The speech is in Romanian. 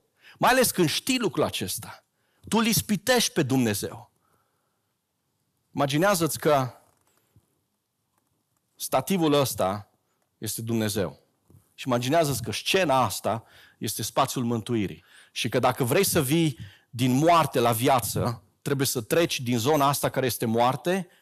mai ales când știi lucrul acesta, tu-l ispitești pe Dumnezeu. Imaginează-ți că stativul ăsta este Dumnezeu. Și imaginează-ți că scena asta este spațiul mântuirii. Și că dacă vrei să vii din moarte la viață, trebuie să treci din zona asta care este moarte,